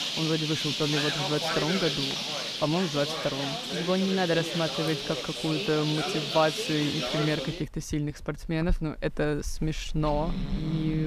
Он вроде вышел то ли вот в 22-м году, по-моему, в 22 Его не надо рассматривать как какую-то мотивацию и пример каких-то сильных спортсменов, но это смешно и